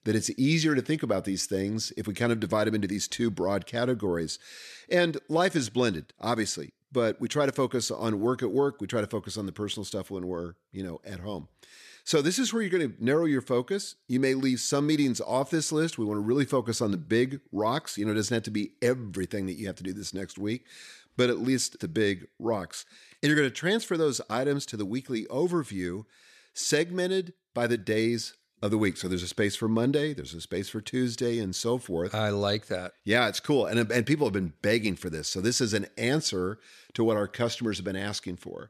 that it's easier to think about these things if we kind of divide them into these two broad categories and life is blended obviously but we try to focus on work at work we try to focus on the personal stuff when we're you know at home so this is where you're going to narrow your focus you may leave some meetings off this list we want to really focus on the big rocks you know it doesn't have to be everything that you have to do this next week but at least the big rocks and you're going to transfer those items to the weekly overview segmented by the days of the week. So there's a space for Monday, there's a space for Tuesday, and so forth. I like that. Yeah, it's cool. And, and people have been begging for this. So this is an answer to what our customers have been asking for.